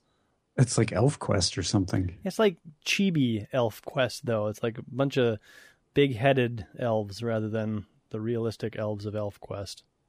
It's like Elf Quest or something. It's like chibi Elf Quest, though. It's like a bunch of big headed elves rather than the realistic elves of Elf Quest,